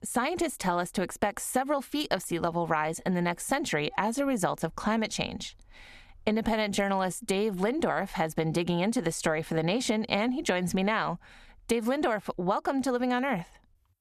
scientists tell us to expect several feet of sea level rise in the next century as a result of climate change. Independent journalist Dave Lindorf has been digging into this story for the nation, and he joins me now. Dave Lindorf, welcome to Living on Earth.